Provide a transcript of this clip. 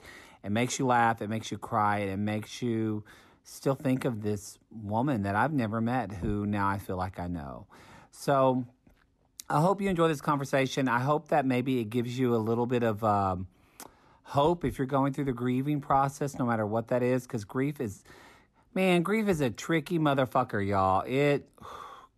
It makes you laugh, it makes you cry, it makes you still think of this woman that I've never met who now I feel like I know. So I hope you enjoy this conversation. I hope that maybe it gives you a little bit of. Uh, hope if you're going through the grieving process no matter what that is because grief is man grief is a tricky motherfucker y'all it